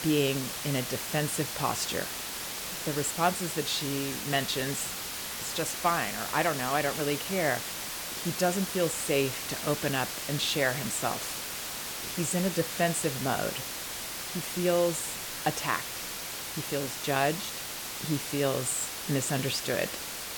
being in a defensive posture. The responses that she mentions, it's just fine, or I don't know, I don't really care. He doesn't feel safe to open up and share himself. He's in a defensive mode. He feels attacked. He feels judged. He feels misunderstood.